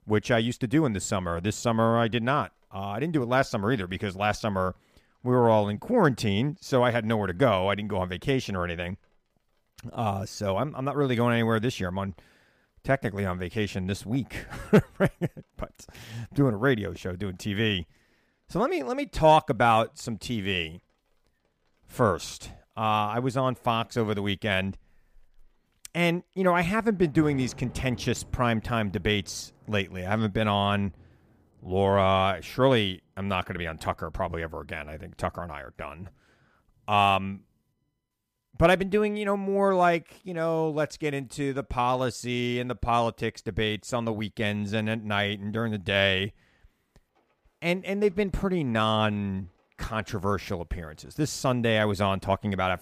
which I used to do in the summer. This summer, I did not. Uh, I didn't do it last summer either because last summer we were all in quarantine, so I had nowhere to go. I didn't go on vacation or anything. Uh, so I'm, I'm not really going anywhere this year. I'm on. Technically on vacation this week, but doing a radio show, doing TV. So let me let me talk about some TV first. Uh, I was on Fox over the weekend, and you know I haven't been doing these contentious primetime debates lately. I haven't been on Laura. Surely I'm not going to be on Tucker probably ever again. I think Tucker and I are done. Um. But I've been doing, you know, more like, you know, let's get into the policy and the politics debates on the weekends and at night and during the day. And and they've been pretty non controversial appearances. This Sunday I was on talking about